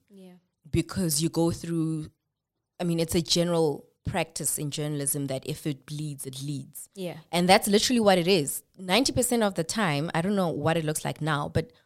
Because you go through I mean it's a general practice in journalism that if it bleeds it leads. Yeah. And that's literally what it is. 90% of the time, I don't know what it looks like now, but